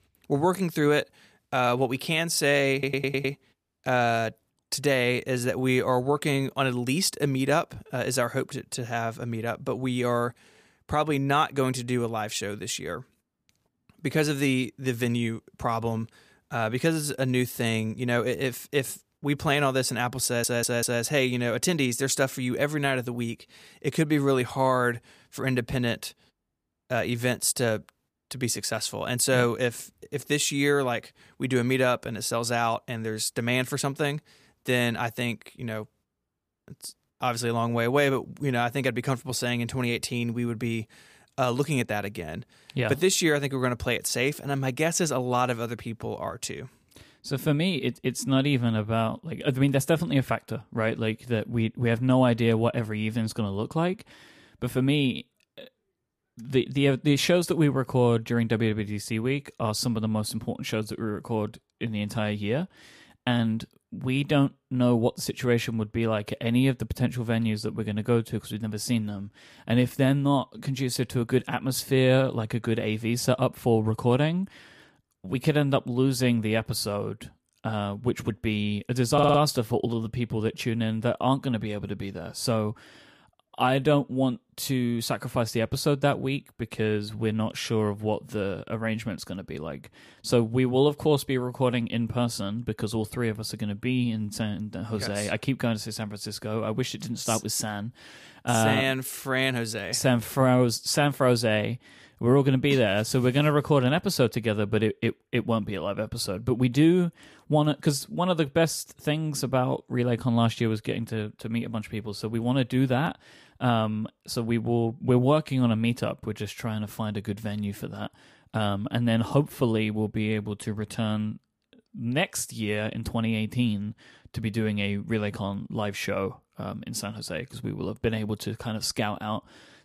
we're working through it uh, what we can say uh, today is that we are working on at least a meetup uh, is our hope to, to have a meetup but we are probably not going to do a live show this year because of the the venue problem uh, because it's a new thing, you know. If if we plan all this, and Apple says, "Hey, you know, attendees, there's stuff for you every night of the week," it could be really hard for independent uh, events to to be successful. And so, yeah. if if this year, like, we do a meetup and it sells out and there's demand for something, then I think you know, it's obviously a long way away. But you know, I think I'd be comfortable saying in 2018 we would be uh, looking at that again. Yeah. But this year, I think we're going to play it safe. And my guess is a lot of other people are too. So for me, it's it's not even about like I mean that's definitely a factor, right? Like that we we have no idea what every evening is going to look like. But for me, the the the shows that we record during WWDC week are some of the most important shows that we record in the entire year, and we don't know what the situation would be like at any of the potential venues that we're going to go to because we've never seen them. And if they're not conducive to a good atmosphere, like a good AV setup for recording. We could end up losing the episode, uh, which would be a disaster for all of the people that tune in that aren't going to be able to be there. So I don't want. To sacrifice the episode that week because we're not sure of what the arrangement's gonna be like. So, we will, of course, be recording in person because all three of us are gonna be in San Jose. Yes. I keep going to say San Francisco. I wish it didn't start with San. San uh, Fran Jose. San Froze, San Jose. We're all gonna be there. so, we're gonna record an episode together, but it, it, it won't be a live episode. But we do wanna, because one of the best things about RelayCon last year was getting to, to meet a bunch of people. So, we wanna do that. Um, so we will, we're working on a meetup. We're just trying to find a good venue for that. Um, and then hopefully we'll be able to return next year in 2018 to be doing a RelayCon live show, um, in San Jose because we will have been able to kind of scout out